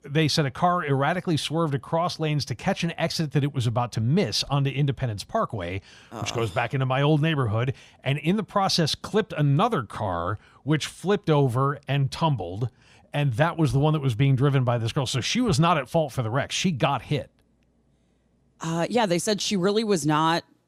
they said a car erratically swerved across lanes to catch an exit that it was about to miss onto Independence Parkway, oh. which goes back into my old neighborhood, and in the process clipped another car which flipped over and tumbled. And that was the one that was being driven by this girl. So she was not at fault for the wreck. She got hit. Uh yeah, they said she really was not